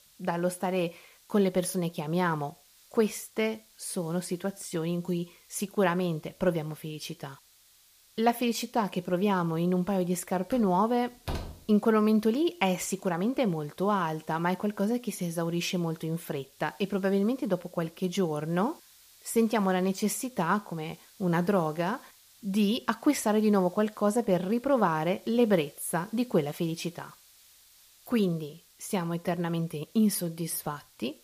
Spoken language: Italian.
dallo stare con le persone che amiamo. Queste sono situazioni in cui sicuramente proviamo felicità. La felicità che proviamo in un paio di scarpe nuove in quel momento lì è sicuramente molto alta, ma è qualcosa che si esaurisce molto in fretta e probabilmente dopo qualche giorno sentiamo la necessità, come una droga, di acquistare di nuovo qualcosa per riprovare l'ebrezza di quella felicità. Quindi siamo eternamente insoddisfatti,